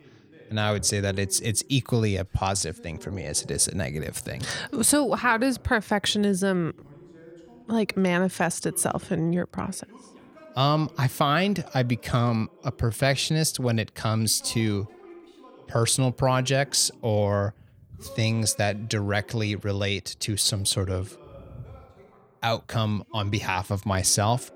and I would say that it's it's equally a positive thing for me as it is a negative thing so how does perfectionism? Like, manifest itself in your process? Um, I find I become a perfectionist when it comes to personal projects or things that directly relate to some sort of outcome on behalf of myself